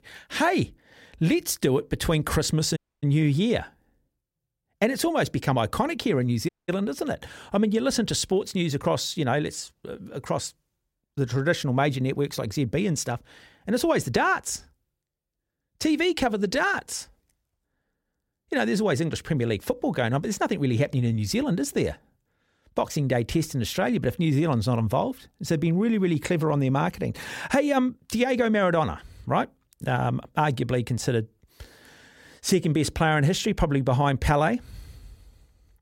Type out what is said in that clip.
Hey, let's do it between Christmas and New Year. And it's almost become iconic here in New Zealand, isn't it? I mean, you listen to sports news across, you know, let's, uh, across the traditional major networks like ZB and stuff, and it's always the darts tv cover the darts. you know, there's always english premier league football going on, but there's nothing really happening in new zealand, is there? boxing day test in australia, but if new zealand's not involved, they've been really, really clever on their marketing. hey, um, diego maradona, right, um, arguably considered second best player in history, probably behind pele.